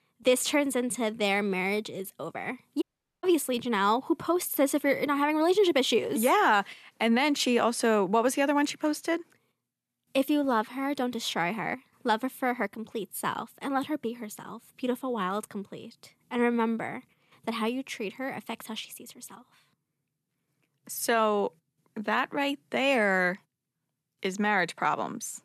this turns into their marriage is over yeah obviously janelle who posts this if you're not having relationship issues yeah and then she also what was the other one she posted if you love her don't destroy her love her for her complete self and let her be herself beautiful wild complete and remember that how you treat her affects how she sees herself so, that right there is marriage problems.